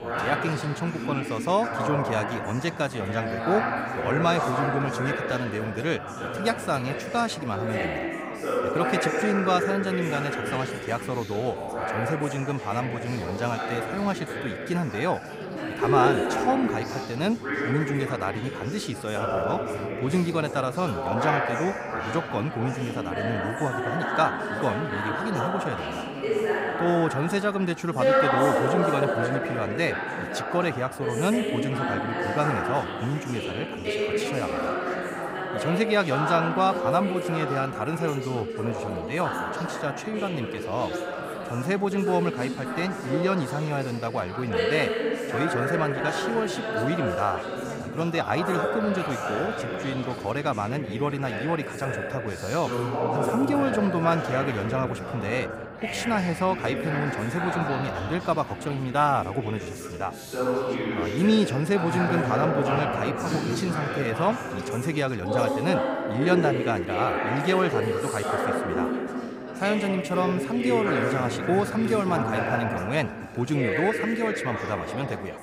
계약갱신청구권을 써서 기존 계약이 언제까지 연장되고 또 얼마의 보증금을 증액했다는 내용들을 이 특약사항에 추가하시기만 하면 됩니다. 그렇게 집주인과 사연자님 간에 작성하신 계약서로도 전세보증금 반환보증을 연장할 때 사용하실 수도 있긴 한데요. 다만, 처음 가입할 때는 공인중개사 날인이 반드시 있어야 하고요. 보증기관에 따라선 연장할 때도 무조건 공인중개사 날인을 요구하기도 하니까 이건 미리 확인을 해 보셔야 됩니다. 또, 전세자금 대출을 받을 때도 보증기관의 보증이 필요한데, 직거래 계약서로는 보증서 발급이 불가능해서 공인중개사를 반드시 거치셔야 합니다. 전세 계약 연장과 반환 보증에 대한 다른 사연도 보내주셨는데요. 이 청취자 최유란님께서 전세 보증 보험을 가입할 땐 1년 이상이어야 된다고 알고 있는데 저희 전세 만기가 10월 15일입니다. 그런데 아이들 학교 문제도 있고 집주인도 거래가 많은 1월이나 2월이 가장 좋다고 해서요 한 3개월 정도만 계약을 연장하고 싶은데 혹시나 해서 가입해 놓은 전세 보증 보험이 안 될까봐 걱정입니다.라고 보내주셨습니다. 아, 이미 전세보증금 반환보증을 가입하고 계신 상태에서 이 전세계약을 연장할 때는 1년 단위가 아니라 1개월 단위로도 가입할 수 있습니다. 사연자님처럼 3개월을 연장하시고 3개월만 가입하는 경우엔 보증료도 3개월치만 부담하시면 되고요.